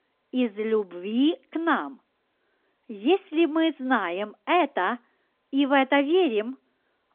из любви к нам. Если мы знаем это и в это верим,